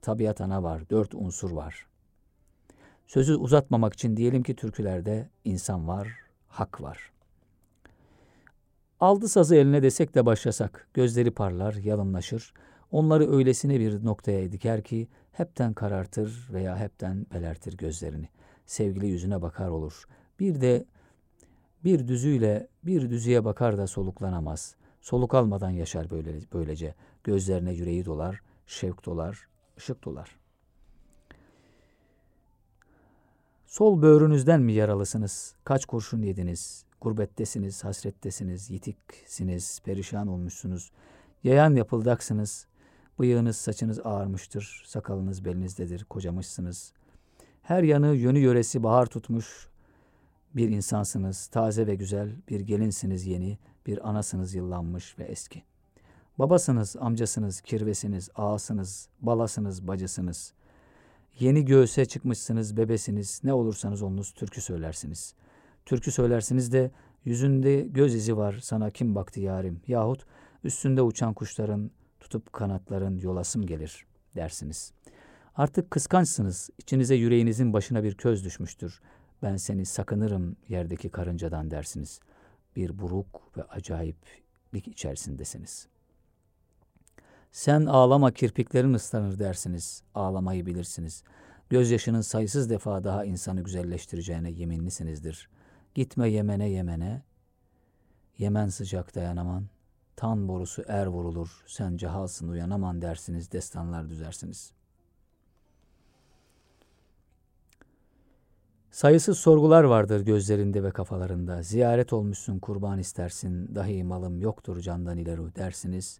Tabiat ana var, dört unsur var. Sözü uzatmamak için diyelim ki türkülerde insan var, hak var. Aldı sazı eline desek de başlasak, gözleri parlar, yalınlaşır. Onları öylesine bir noktaya diker ki, hepten karartır veya hepten belertir gözlerini. Sevgili yüzüne bakar olur. Bir de bir düzüyle bir düzüye bakar da soluklanamaz. Soluk almadan yaşar böyle, böylece. Gözlerine yüreği dolar, şevk dolar. Işık dolar. Sol böğrünüzden mi yaralısınız? Kaç kurşun yediniz? Gurbettesiniz, hasrettesiniz, yitiksiniz, perişan olmuşsunuz. Yayan yapıldaksınız, bıyığınız, saçınız ağarmıştır, sakalınız belinizdedir, kocamışsınız. Her yanı yönü yöresi bahar tutmuş bir insansınız, taze ve güzel, bir gelinsiniz yeni, bir anasınız yıllanmış ve eski. Babasınız, amcasınız, kirvesiniz, ağasınız, balasınız, bacısınız. Yeni göğse çıkmışsınız, bebesiniz. Ne olursanız olunuz türkü söylersiniz. Türkü söylersiniz de yüzünde göz izi var sana kim baktı yârim. Yahut üstünde uçan kuşların tutup kanatların yolasım gelir dersiniz. Artık kıskançsınız. içinize yüreğinizin başına bir köz düşmüştür. Ben seni sakınırım yerdeki karıncadan dersiniz. Bir buruk ve acayip bir içerisindesiniz. Sen ağlama kirpiklerin ıslanır dersiniz, ağlamayı bilirsiniz. Göz sayısız defa daha insanı güzelleştireceğine yeminlisinizdir. Gitme yemene yemene, yemen sıcak dayanaman, tan borusu er vurulur, sen cehalsın uyanaman dersiniz, destanlar düzersiniz. Sayısız sorgular vardır gözlerinde ve kafalarında. Ziyaret olmuşsun kurban istersin, dahi malım yoktur candan ileri dersiniz.